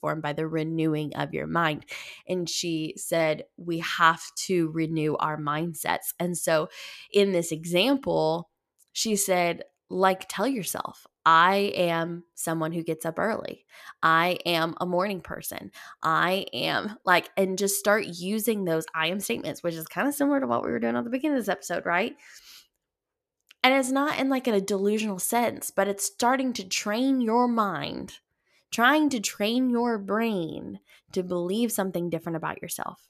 by the renewing of your mind. And she said, we have to renew our mindsets. And so in this example, she said, like tell yourself. I am someone who gets up early. I am a morning person. I am like and just start using those I am statements which is kind of similar to what we were doing at the beginning of this episode, right? And it's not in like in a delusional sense, but it's starting to train your mind, trying to train your brain to believe something different about yourself.